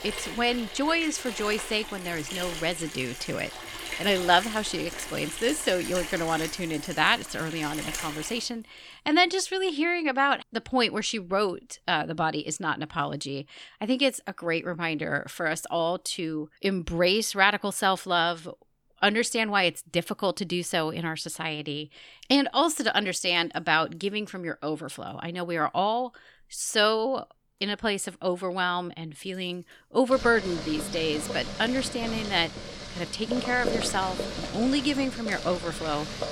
It's when joy is for joy's sake, when there is no residue to it. And I love how she explains this. So you're going to want to tune into that. It's early on in the conversation. And then just really hearing about the point where she wrote, uh, The Body is Not an Apology. I think it's a great reminder for us all to embrace radical self love, understand why it's difficult to do so in our society, and also to understand about giving from your overflow. I know we are all so. In a place of overwhelm and feeling overburdened these days. But understanding that kind of taking care of yourself and only giving from your overflow